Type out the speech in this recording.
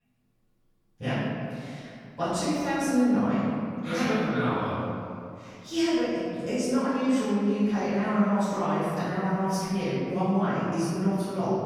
Yeah? By 2009... That's ha- over an hour. Yeah, but it, it's not unusual in the UK. An hour and a half's drive, an hour and a half's commute, one way, is not a lot.